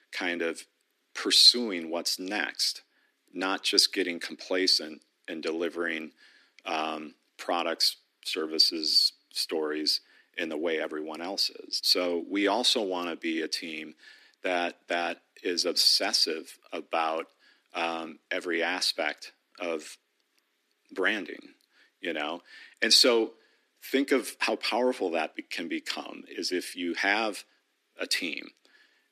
kind of pursuing what's next, not just getting complacent and delivering um, products, services, stories in the way everyone else is. So we also want to be a team that, that is obsessive about um, every aspect of branding you know and so think of how powerful that be- can become is if you have a team